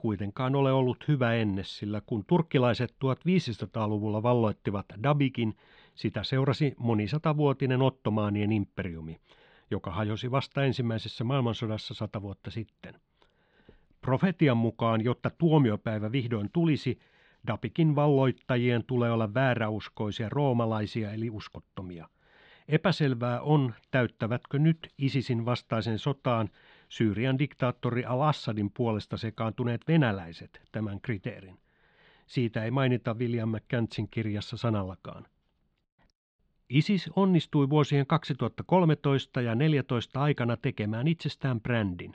ole ollut hyvä ennen, sillä kun turkkilaiset 1500-luvulla valloittivat Dabikin, sitä seurasi monisatavuotinen ottomaanien imperiumi, joka hajosi vasta ensimmäisessä maailmansodassa sata vuotta sitten. Profetian mukaan, jotta tuomiopäivä vihdoin tulisi, Dapikin valloittajien tulee olla vääräuskoisia roomalaisia eli uskottomia. Epäselvää on, täyttävätkö nyt ISISin vastaisen sotaan Syyrian diktaattori Al-Assadin puolesta sekaantuneet venäläiset tämän kriteerin. Siitä ei mainita William McCantsin kirjassa sanallakaan. ISIS onnistui vuosien 2013 ja 2014 aikana tekemään itsestään brändin,